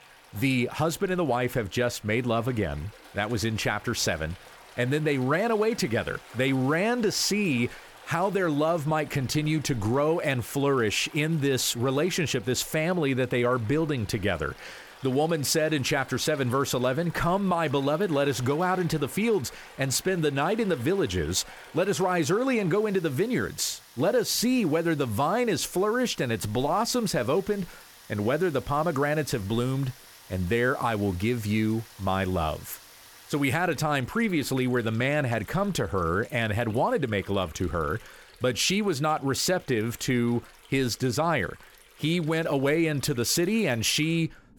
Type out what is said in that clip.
the husband and the wife have just made love again. That was in chapter 7. And then they ran away together. They ran to see how their love might continue to grow and flourish in this relationship, this family that they are building together. The woman said in chapter 7, verse 11, Come, my beloved, let us go out into the fields and spend the night in the villages. Let us rise early and go into the vineyards. Let us see whether the vine has flourished and its blossoms have opened and whether the pomegranates have bloomed. And there I will give you my love. So, we had a time previously where the man had come to her and had wanted to make love to her, but she was not receptive to his desire. He went away into the city and she.